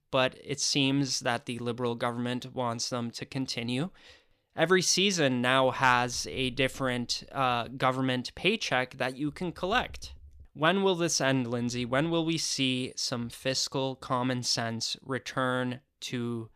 but it seems that the Liberal government wants them to continue. Every season now has a different uh, government paycheck that you can collect. When will this end, Lindsay? When will we see some fiscal common sense return to